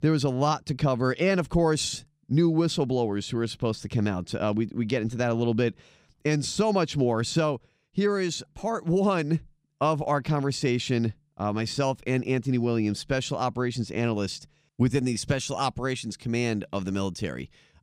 There was a lot to cover, and of course, new whistleblowers who are supposed to come out. Uh, we, we get into that a little bit, and so much more. So here is part one of our conversation, uh, myself and Anthony Williams, special operations analyst within the Special Operations Command of the military.